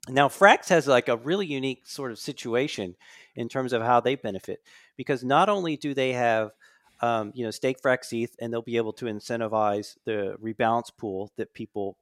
Now, Frax has like a really unique sort of situation in terms of how they benefit, because not only do they have, um, you know, stake Frax ETH and they'll be able to incentivize the rebalance pool that people